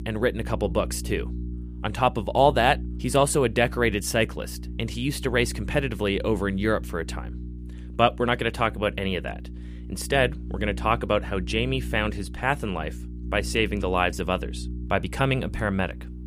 and written a couple books, too. On top of all that, he's also a decorated cyclist and he used to race competitively over in Europe for a time. But we're not going to talk about any of that. Instead, we're going to talk about how Jamie found his path in life by saving the lives of others, by becoming a paramedic.